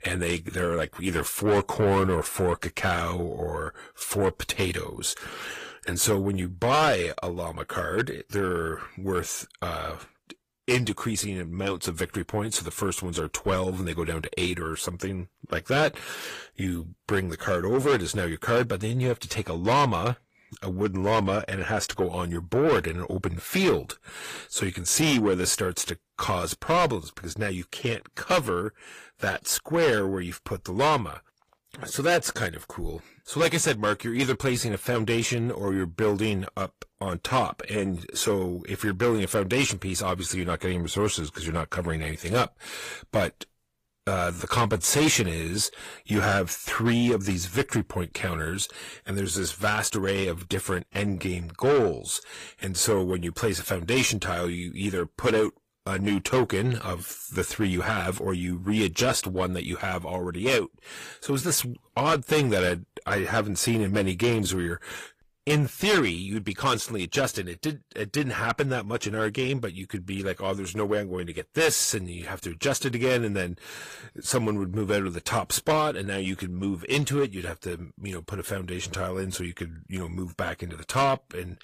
And they, they're like either four corn or four cacao or four potatoes. And so when you buy a llama card, they're worth, uh, in decreasing amounts of victory points. So the first ones are 12 and they go down to eight or something like that. You bring the card over. It is now your card, but then you have to take a llama, a wooden llama, and it has to go on your board in an open field. So you can see where this starts to cause problems because now you can't cover that square where you've put the llama. So that's kind of cool. So, like I said, Mark, you're either placing a foundation or you're building up on top. And so, if you're building a foundation piece, obviously you're not getting resources because you're not covering anything up. But uh, the compensation is you have three of these victory point counters, and there's this vast array of different endgame goals. And so, when you place a foundation tile, you either put out a new token of the three you have, or you readjust one that you have already out. So it's this odd thing that I. I haven't seen in many games where you're. In theory, you'd be constantly adjusting. It didn't, it didn't happen that much in our game, but you could be like, Oh, there's no way I'm going to get this. And you have to adjust it again. And then someone would move out of the top spot. And now you could move into it. You'd have to, you know, put a foundation tile in so you could, you know, move back into the top. And